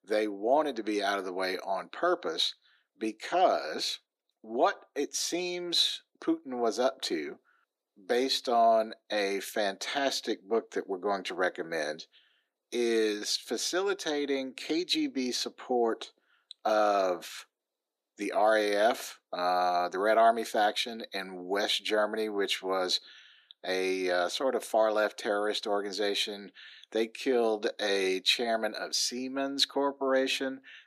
They wanted to be out of the way on purpose because what it seems Putin was up to based on a fantastic book that we're going to recommend is facilitating kgb support of the raf uh, the red army faction in west germany which was a uh, sort of far-left terrorist organization they killed a chairman of siemens corporation